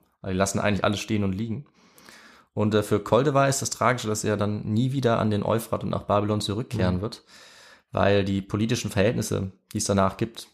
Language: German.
Weil also die lassen eigentlich alles stehen und liegen. Und für Koldewey ist das Tragische, dass er dann nie wieder an den Euphrat und nach Babylon zurückkehren mhm. wird, weil die politischen Verhältnisse, die es danach gibt,